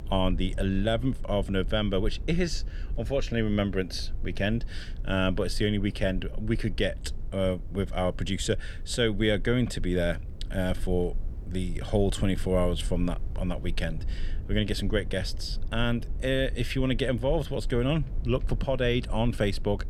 on the 11th of November, which is unfortunately Remembrance Weekend, uh, but it's the only weekend we could get uh, with our producer. So we are going to be there uh, for the whole 24 hours from that on that weekend we're going to get some great guests and uh, if you want to get involved what's going on look for pod aid on facebook